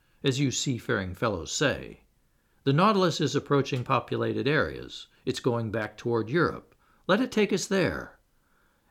as you seafaring fellows say. The Nautilus is approaching populated areas. It's going back toward Europe. Let it take us there.